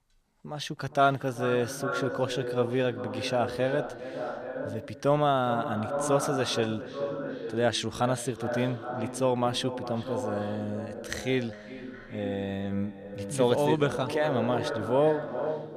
משהו קטן, כזה סוג של כושר קרבי, רק בגישה אחרת. ופתאום הניצוץ הזה של, אתה יודע, שולחן השרטוטים, ליצור משהו, פתאום כזה התחיל... ליצור אצלי. דבור בך. כן, ממש, דבור.